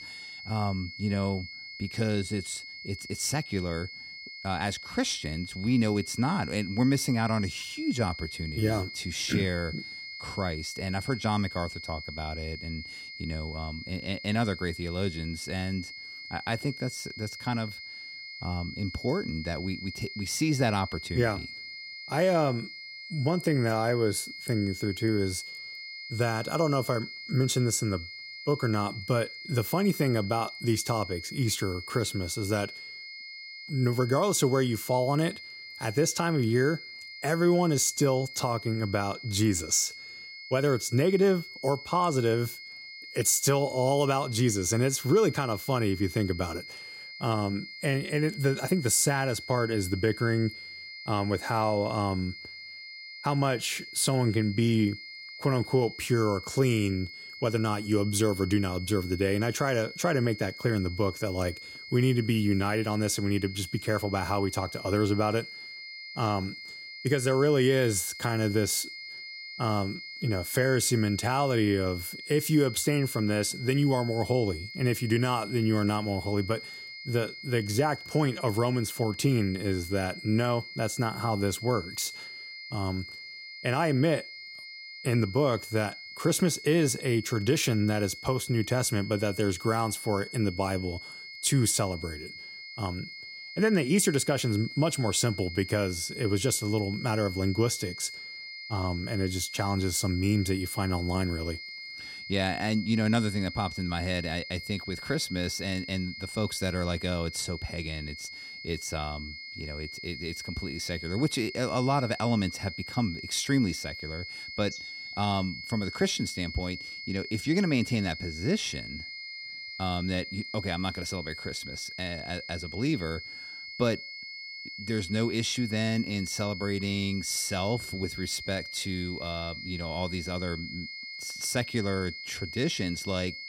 um, you know, because it's it's it's secular. Uh, as Christians, we know it's not, and we're missing out on a huge opportunity yeah. to share Christ. And I've heard John MacArthur talk about it, and you know, um, and, and other great theologians. And I, I think that's that's kind of um, important that we we, t- we seize that opportunity. Yeah. I um one thing that I was thinking through too, is that I don't know if I mentioned this in the book or not, but the funny thing about these topics, Easter or Christmas is that regardless of where you fall on it at this time of year, everyone is still talking about Jesus, whether it's negative or positive, it's still all about Jesus. And it's really kind of funny if you think about it. Um, and, and it, the, I think the saddest part is the bickering, um, with how, um, how much someone can be quote unquote pure or clean whether or not you observe or do not observe the day and i try to try to make that clear in the book that like we need to be united on this and we need to just be careful about how we talk to others about it um, because there really is kind of this um, you know pharisee mentality of if you abstain from this then you are more holy and if you do not then you are not more holy but the the exact point of romans 14 is that no that's not how this works um, and I admit in the book that Christmas is a tradition that is post New Testament, but that there's grounds for it in the Bible to celebrate it. Um, and then the Easter discussion is much more simple because it was just a little matter of linguistics um, and it just challenges some memes that you find online, really yeah and you know another thing that popped into my head i, I think with christmas and, and the folks that are like oh it's so pagan it's it's um you know it's it, it's completely secular which a lot of elements have become extremely secular but um, from a christian standpoint you know if you're going to maintain that position um, that you, okay i'm not going to celebrate christmas as a believer but there's no issue then in celebrating self with respect to uh, you know all these other secular traditions like